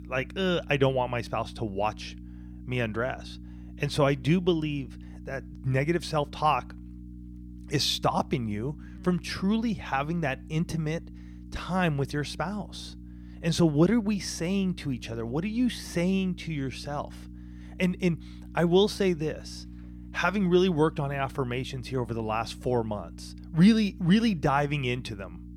like Ugh, i don't want my spouse to watch me undress and so i do believe that negative self-talk is stopping you mm-hmm. from truly having that intimate time with your spouse and so, what are we saying to each other? What are you saying to yourself? And and I will say this having really worked on affirmations here over the last four months, really, really diving into them